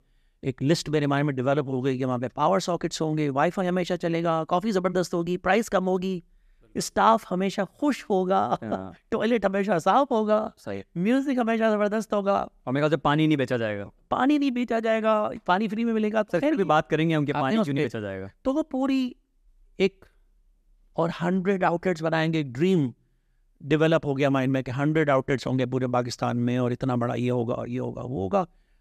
एक लिस्ट मेरे माइंड में डिवेलप हो गई कि वहाँ पे पावर सॉकेट्स होंगे वाईफाई हमेशा चलेगा कॉफ़ी जबरदस्त होगी प्राइस कम होगी स्टाफ हमेशा खुश होगा टॉयलेट हमेशा साफ होगा सही म्यूजिक हमेशा जबरदस्त होगा हमेशा से पानी नहीं बेचा जाएगा पानी नहीं बेचा जाएगा पानी फ्री में मिलेगा फिर भी बात करेंगे उनके पानी बेचा जाएगा तो वो पूरी एक और हंड्रेड आउटलेट्स बनाएंगे ड्रीम डेवलप हो गया माइंड में कि हंड्रेड आउटलेट्स होंगे पूरे पाकिस्तान में और इतना बड़ा ये होगा और ये होगा वो हो होगा